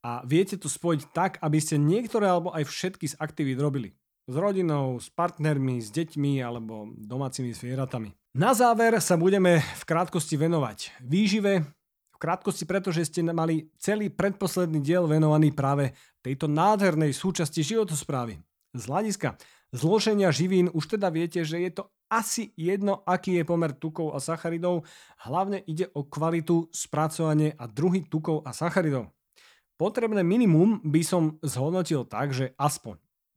a viete to spojiť tak, aby ste niektoré alebo aj všetky z aktivít robili s rodinou, s partnermi, s deťmi alebo domácimi zvieratami. Na záver sa budeme v krátkosti venovať výžive. V krátkosti, pretože ste mali celý predposledný diel venovaný práve tejto nádhernej súčasti životosprávy. Z hľadiska zloženia živín už teda viete, že je to asi jedno, aký je pomer tukov a sacharidov, hlavne ide o kvalitu, spracovanie a druhý tukov a sacharidov. Potrebné minimum by som zhodnotil tak, že aspoň